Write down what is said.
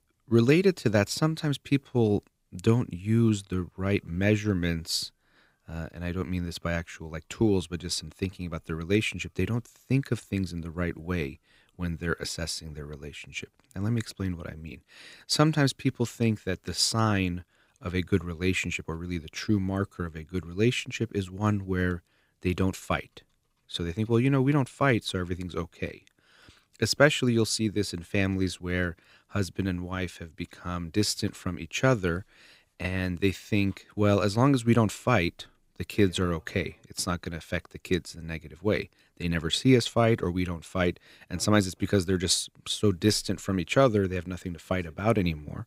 related to that sometimes people don't use the right measurements uh, and I don't mean this by actual like tools, but just some thinking about their relationship, they don't think of things in the right way when they're assessing their relationship. And let me explain what I mean. Sometimes people think that the sign of a good relationship or really the true marker of a good relationship is one where they don't fight. So they think, well, you know, we don't fight, so everything's okay. Especially you'll see this in families where husband and wife have become distant from each other and they think, well, as long as we don't fight the kids are okay it's not going to affect the kids in a negative way they never see us fight or we don't fight and sometimes it's because they're just so distant from each other they have nothing to fight about anymore